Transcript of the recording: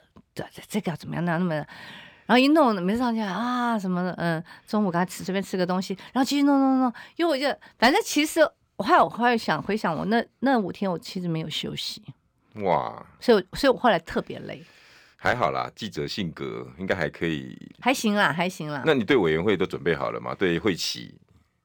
这这这个要怎么样呢？那么，然后一弄，没上去啊什么的，嗯，中午刚吃随便吃个东西，然后继续弄弄弄,弄。因为我就反正其实我后来我后来想回想，我那那五天我其实没有休息。哇！所以所以我后来特别累。还好啦，记者性格应该还可以，还行啦，还行啦。那你对委员会都准备好了吗？对会期？